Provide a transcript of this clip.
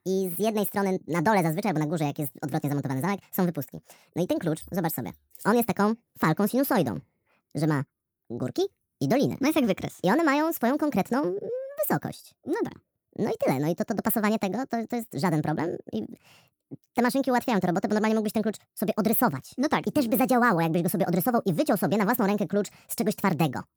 i z jednej strony na dole zazwyczaj albo na górze, jak jest odwrotnie zamontowany zamek, są wypustki. No i ten klucz, zobacz sobie. On jest taką falką sinusoidą, że ma górki i doliny. No, jest jak wykres. I one mają swoją konkretną wysokość. No tak. No, i tyle. No, i to, to dopasowanie tego to, to jest żaden problem. I te maszynki ułatwiają tę robotę, bo normalnie mógłbyś ten klucz sobie odrysować. No tak. I też by zadziałało, jakbyś go sobie odrysował i wyciął sobie na własną rękę klucz z czegoś twardego.